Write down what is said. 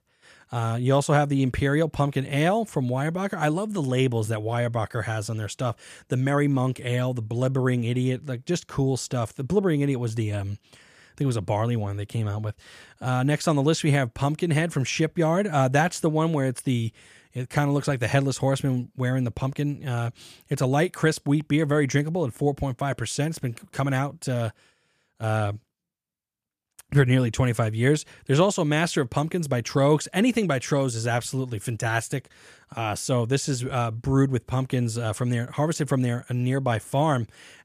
Uh, you also have the Imperial Pumpkin Ale from Weyerbacher. I love the labels that Weyerbacher has on their stuff. The Merry Monk Ale, the Blibbering Idiot, like just cool stuff. The Blibbering Idiot was the, um, I think it was a barley one they came out with. Uh, next on the list, we have Pumpkin Head from Shipyard. Uh, that's the one where it's the, it kind of looks like the Headless Horseman wearing the pumpkin. Uh, it's a light, crisp wheat beer, very drinkable at 4.5%. It's been coming out, uh, uh, for nearly 25 years, there's also Master of Pumpkins by Trox. Anything by Trox is absolutely fantastic. Uh, so this is uh, brewed with pumpkins uh, from there, harvested from their a nearby farm,